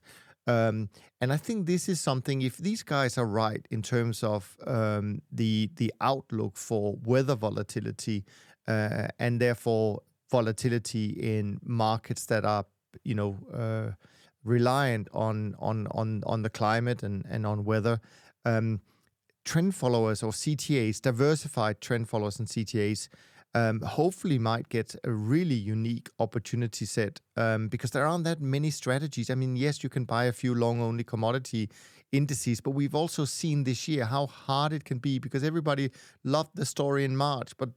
Um, and i think this is something if these guys are right in terms of um, the, the outlook for weather volatility uh, and therefore volatility in markets that are you know uh, reliant on, on on on the climate and and on weather um, trend followers or ctas diversified trend followers and ctas um, hopefully, might get a really unique opportunity set um, because there aren't that many strategies. I mean, yes, you can buy a few long only commodity indices, but we've also seen this year how hard it can be because everybody loved the story in March, but